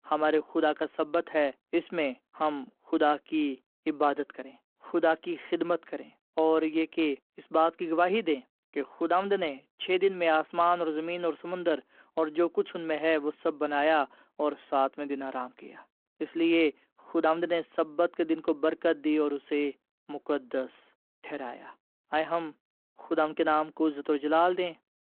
ہمارے خدا کا سبت ہے اس میں ہم خدا کی عبادت کریں خدا کی خدمت کریں اور یہ کہ اس بات کی گواہی دیں کہ خداوند نے چھ دن میں آسمان اور زمین اور سمندر اور جو کچھ ان میں ہے وہ سب بنایا اور ساتویں دن آرام کیا اس لیے خداوند نے سبت کے دن کو برکت دی اور اسے مقدس ٹھہرایا آئے ہم خدا ہم کے نام کو عزت و جلال دیں